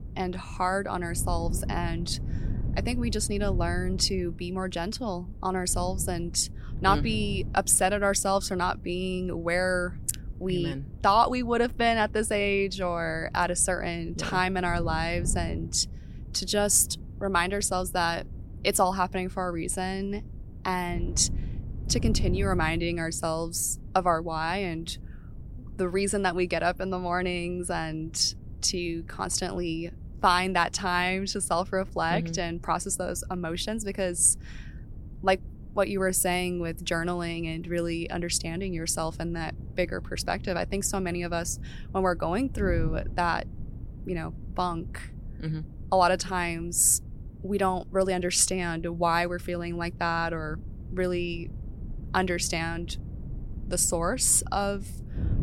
and hard on ourselves. And I think we just need to learn to be more gentle on ourselves and not mm. be upset at ourselves for not being where we Amen. thought we would have been at this age or at a certain yeah. time in our lives. And to just remind ourselves that it's all happening for a reason. And to continue reminding ourselves of our why and the reason that we get up in the mornings and to constantly find that time to self reflect mm-hmm. and process those emotions because like what you were saying with journaling and really understanding yourself in that bigger perspective i think so many of us when we're going through that you know funk mm-hmm. a lot of times we don't really understand why we're feeling like that or really understand the source of